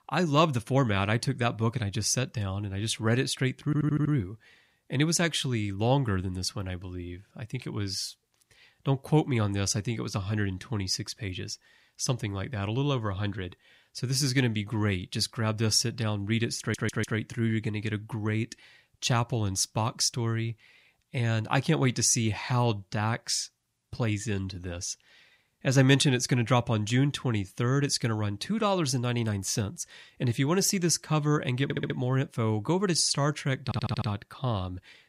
I love the format. I took that book and I just sat down and I just read it straight through. And it was actually longer than this one, I believe. I think it was, don't quote me on this, I think it was 126 pages, something like that, a little over 100. So this is going to be great. Just grab this, sit down, read it straight through. You're going to get a great Chapel and Spock story. And I can't wait to see how Dax plays into this. As I mentioned, it's going to drop on June 23rd. It's going to run $2.99. And if you want to see this cover and get more info, go over to StarTrek.com.